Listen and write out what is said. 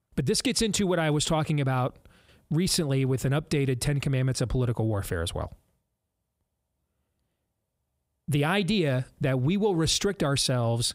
But this gets into what I was talking about recently with an updated Ten Commandments of Political Warfare as well. The idea that we will restrict ourselves